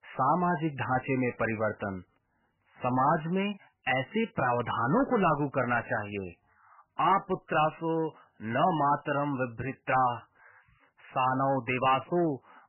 सामाजिक ढांचे में परिवर्तन समाज में ऐसे प्रावधानों को लागू करना चाहिए आपुत्रासो पुत्रासो न मातरम विभ्रा सानो देवासो